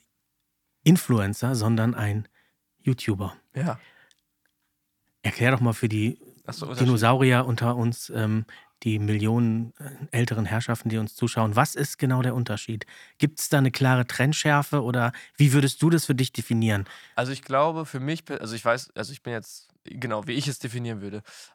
Influencer, sondern ein YouTuber. Ja. Erklär doch mal für die so, Dinosaurier unter uns. Ähm, die Millionen älteren Herrschaften, die uns zuschauen. Was ist genau der Unterschied? Gibt es da eine klare Trennschärfe oder wie würdest du das für dich definieren? Also ich glaube, für mich, also ich weiß, also ich bin jetzt genau, wie ich es definieren würde.